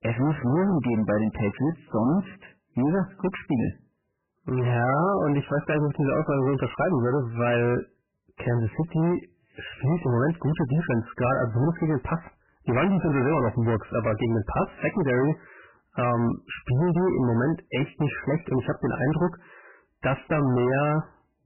Es muss Lösungen geben bei den Patriots, sonst, wie gesagt, Rückspiegel. Ja, und ich weiß gar nicht, ob ich diese Aussage so unterschreiben würde, weil Kansas City Spielt im Moment gute Defense, gerade also zumindest gegen den Pass. Die Run-Defense ist immer noch Murks, aber gegen den Pass, Secondary, ähm, spielen die im Moment echt nicht schlecht. Und ich habe den Eindruck, dass da mehr